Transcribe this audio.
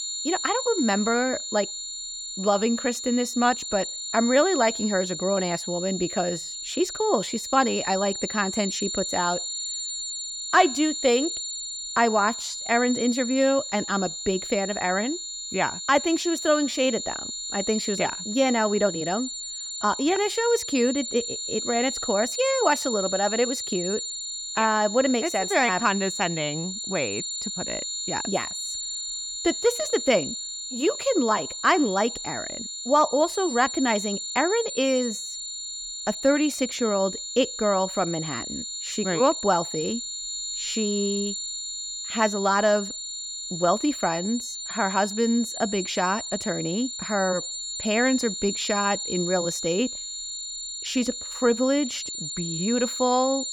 You know, I don't remember like loving Kristen this much, but. I'm really liking her as a grown ass woman because she's cool, she's funny. I like the content she puts out. I do think I watched Erin's interview, and I'm a big fan of Erin. Yeah, I think she was throwing shade at them. I think she was. Yeah, like, yeah. No, we don't need them. Uh, yeah, yeah. that show was cute. It, it it ran its course. Yeah, I watched a little bit of it. It was cute. Yeah. Uh, would it wouldn't make it's sense. a very happen- condescending way to put it. Yes. Yeah. Yes. That this is the thing. You can like, I like Erin, while also recognizing Erin is a 36 year old it girl from Manhattan. She right. grew up wealthy. She has a lot of wealthy friends. Her husband's a big shot attorney. Her parents are big shot in real estate. She's a privileged, beautiful